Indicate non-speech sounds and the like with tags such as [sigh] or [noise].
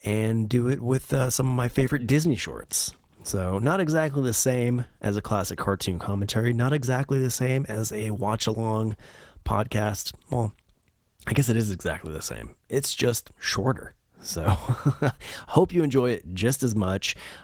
and do it with uh, some of my favorite Disney shorts. So not exactly the same as a classic cartoon commentary, not exactly the same as a watch along podcast. Well, I guess it is exactly the same. It's just shorter. So, [laughs] hope you enjoy it just as much.